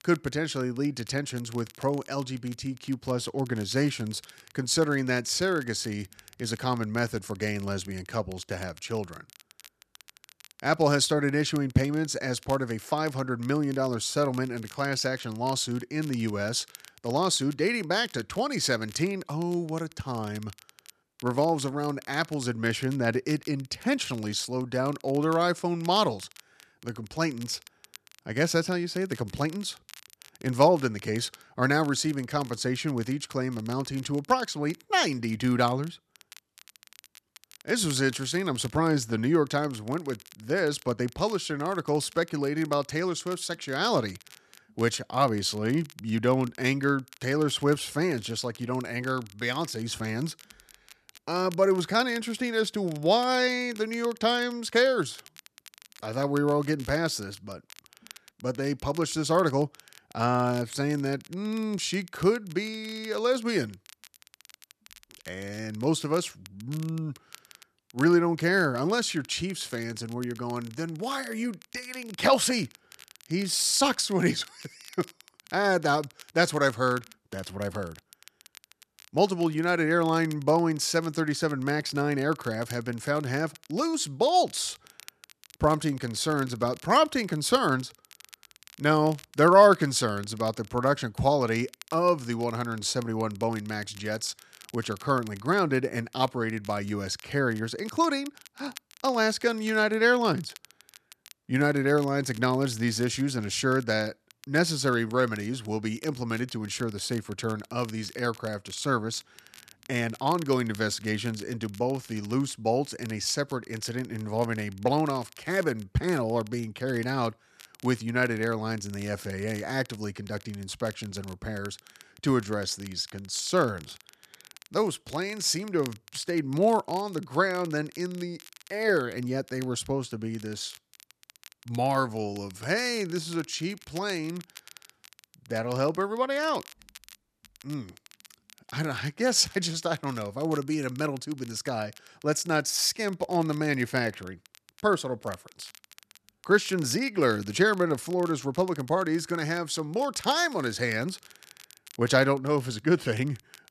could potentially lead to tensions with pro-lgbtq+ organizations considering that surrogacy is a common method for gay and lesbian couples to have children apple has started issuing payments as part of a $500 million settlement and a class action lawsuit in the u.s the lawsuit dating back to 2017 oh what a time revolves around apple's admission that it intentionally slowed down older iphone models the complainants i guess that's how you say it. the complainants involved in the case are now receiving compensation with each claim amounting to approximately $92. this was interesting i'm surprised the new york times went with this but they published an article speculating about taylor swift's sexuality which obviously you don't anger taylor swift's fans just like you don't anger beyonce's fans uh, but it was kind of interesting as to why the new york times cares i thought we were all getting past this but but they published this article uh, saying that mm, she could be a lesbian. and most of us mm, really don't care unless you're chiefs fans and where you're going. then why are you dating kelsey? he sucks when he's with you. that's what i've heard. that's what i've heard. multiple united airline boeing 737 max 9 aircraft have been found to have loose bolts, prompting concerns about prompting concerns. No, there are concerns about the production quality of the one hundred and seventy one Boeing Max jets, which are currently grounded and operated by U.S. carriers, including Alaska and United Airlines. United Airlines acknowledged these issues and assured that necessary remedies will be implemented to ensure the safe return of these aircraft to service, and ongoing investigations into both the loose bolts and a separate incident involving a blown off cabin panel are being carried out. With United Airlines and the FAA actively conducting inspections and repairs to address these concerns, those planes seem to have stayed more on the ground than in the air. And yet, they were supposed to be this marvel of, "Hey, this is a cheap plane that'll help everybody out." Mm. I, don't, I guess I just I don't know if I want to be in a metal tube in the sky. Let's not skimp on the manufacturing. Personal preference. Christian Ziegler, the chairman of Florida's Republican Party, is going to have some more time on his hands, which I don't know if is a good thing,